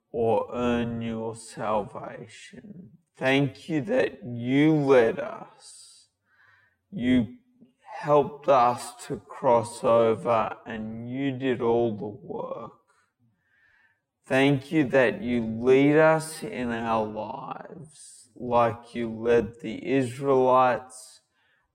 or earn your salvation. Thank you that you led us. You helped us to cross over and you did all the work. Thank you that you lead us in our lives like you led the Israelites